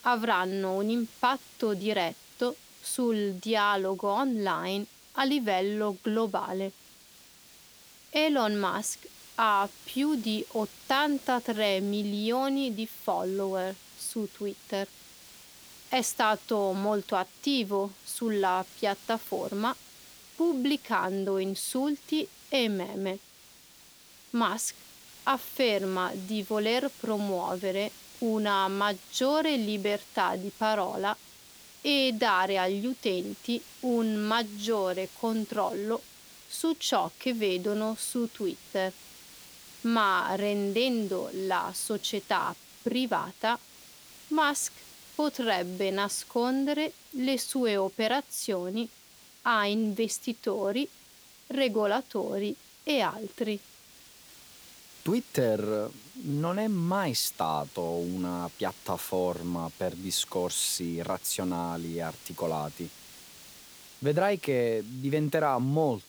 avranno un impatto diretto sul dialogo online a livello globale. Elon Musk ha più di 83 milioni di follower su Twitter. È stato molto attivo sulla piattaforma, pubblicando insulti e meme. Musk afferma di voler promuovere una maggiore libertà di parola. E dare agli utenti un maggiore controllo su ciò che vedono su Twitter. Ma rendendo la società privata, Musk potrebbe nascondere le sue operazioni a investitori, regolatori e altri. Twitter non è mai stato una piattaforma per discorsi razionali e articolati. Vedrai che diventerà